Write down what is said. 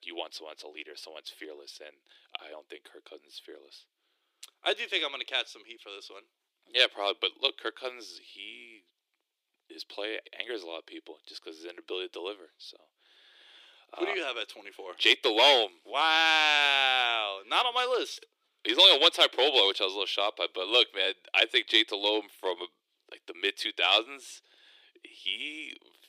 you want someone that's a leader, someone's fearless, and I don't think Kirk Cousins is fearless. I do think I'm gonna catch some heat for this one. Yeah, probably. But look, Kirk Cousins, he his play angers a lot of people just cause his inability to deliver. So uh, Who do you have at twenty four? Jake Delome. Wow. Not on my list. He's only a one-time Pro bowl which I was a little shocked by. But look, man, I think Jay Talome from like the mid two thousands. He